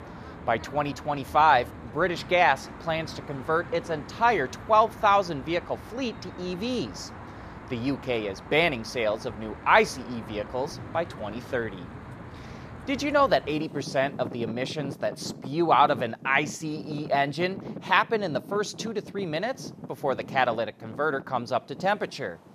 By 2025, British Gas plans to convert its entire 12,000 vehicle fleet to EVs. The UK is banning sales of new ICE vehicles by 2030. Did you know that 80% of the emissions that spew out of an ICE engine happen in the first two to three minutes before the catalytic converter comes up to temperature?